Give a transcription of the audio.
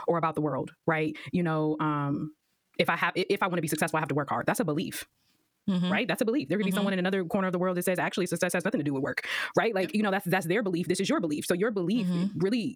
or about the world, right? You know, um, if I have if I want to be successful, I have to work hard. That's a belief. Mm-hmm. Right? That's a belief. There could mm-hmm. be someone in another corner of the world that says actually success has nothing to do with work. Right, like you know, that's that's their belief. This is your belief. So your belief mm-hmm. really